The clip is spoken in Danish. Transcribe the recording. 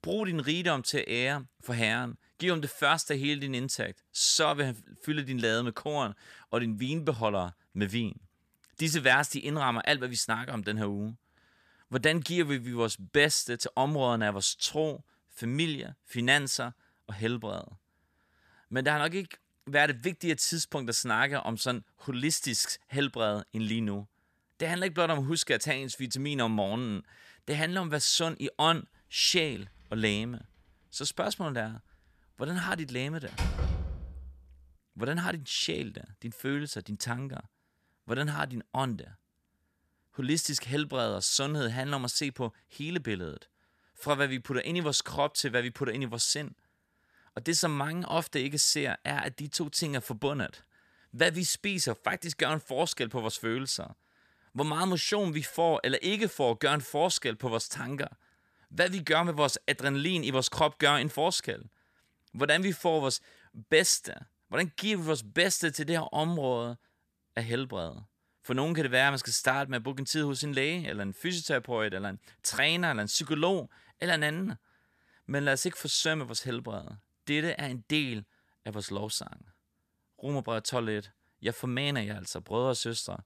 Brug din rigdom til ære for Herren. Giv om det første af hele din indtægt. Så vil han fylde din lade med korn, og din vinbeholder med vin. Disse vers, de indrammer alt, hvad vi snakker om den her uge. Hvordan giver vi vores bedste til områderne af vores tro, familie, finanser og helbred? Men der har nok ikke været det vigtige tidspunkt at snakke om sådan holistisk helbred end lige nu. Det handler ikke blot om at huske at tage ens vitaminer om morgenen. Det handler om at være sund i ånd, sjæl og læme. Så spørgsmålet er, hvordan har dit læme det? Hvordan har din sjæl det? Din følelser, dine tanker, Hvordan har din ånd det? Holistisk helbred og sundhed handler om at se på hele billedet. Fra hvad vi putter ind i vores krop til hvad vi putter ind i vores sind. Og det som mange ofte ikke ser er, at de to ting er forbundet. Hvad vi spiser faktisk gør en forskel på vores følelser. Hvor meget motion vi får eller ikke får gør en forskel på vores tanker. Hvad vi gør med vores adrenalin i vores krop gør en forskel. Hvordan vi får vores bedste. Hvordan giver vi vores bedste til det her område? Helbred. For nogen kan det være, at man skal starte med at booke en tid hos en læge, eller en fysioterapeut, eller en træner, eller en psykolog, eller en anden. Men lad os ikke forsømme vores helbred. Dette er en del af vores lovsang. Romerbrevet 12. 1. Jeg formaner jer altså, brødre og søstre,